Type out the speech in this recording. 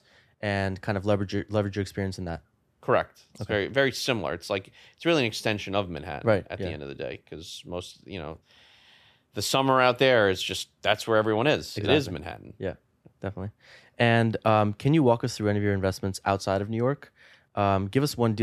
and kind of leverage your, leverage your experience in that. Correct. It's okay. very, very similar. It's like, it's really an extension of Manhattan right. at yeah. the end of the day. Because most, you know, the summer out there is just, that's where everyone is. Exactly. It is Manhattan. Yeah, definitely. And um, can you walk us through any of your investments outside of New York? Um, give us one